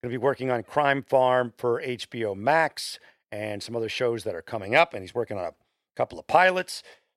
to be working on crime farm for hbo max and some other shows that are coming up and he's working on a couple of pilots